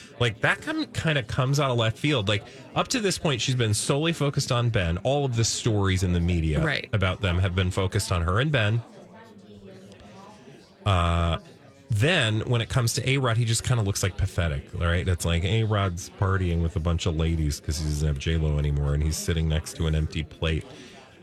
Like, that kind of, kind of comes out of left field. Like, up to this point, she's been solely focused on Ben. All of the stories in the media right. about them have been focused on her and Ben. Uh, then when it comes to A Rod, he just kind of looks like pathetic, right? It's like A-Rod's partying with a bunch of ladies because he doesn't have J-Lo anymore and he's sitting next to an empty plate.